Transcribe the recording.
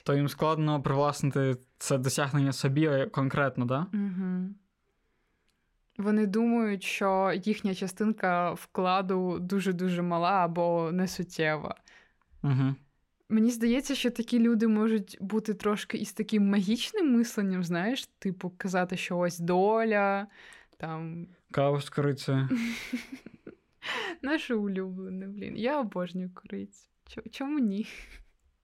то їм складно привласнити це досягнення собі конкретно, да? Угу. Вони думають, що їхня частинка вкладу дуже-дуже мала або несуттєва. Угу. Мені здається, що такі люди можуть бути трошки із таким магічним мисленням, знаєш, типу казати, що ось доля, там. Каус крице. Наше улюблене, блін. Я обожнюю корицю. Чому ні?